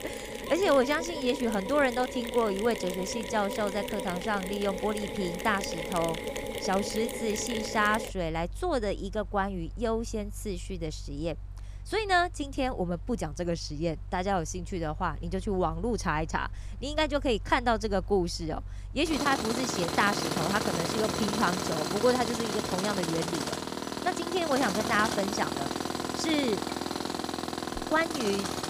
而且我相信，也许很多人都听过一位哲学系教授在课堂上利用玻璃瓶、大石头、小石子、细沙水来做的一个关于优先次序的实验。所以呢，今天我们不讲这个实验，大家有兴趣的话，你就去网络查一查，你应该就可以看到这个故事哦。也许他不是写大石头，他可能是用乒乓球，不过它就是一个同样的原理哦。那今天我想跟大家分享呢，是关于。